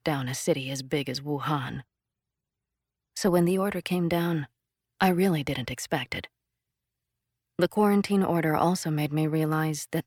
down a city as big as Wuhan? So when the order came down, I really didn't expect it. The quarantine order also made me realize that